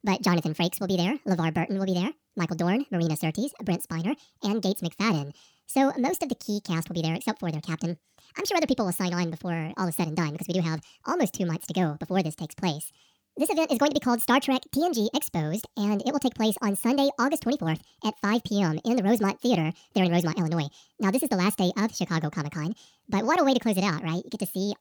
but Jonathan Frakes will be there, LeVar Burton will be there, Michael Dorn, Marina Surtees, Brent Spiner, and Gates McFadden. So most of the key cast will be there, except for their captain. I'm sure other people will sign on before all is said and done, because we do have. Almost two months to go before this takes place. This event is going to be called Star Trek TNG Exposed, and it will take place on Sunday, August 24th at 5 p.m. in the Rosemont Theater there in Rosemont, Illinois. Now, this is the last day of Chicago Comic Con, but what a way to close it out, right? You get to see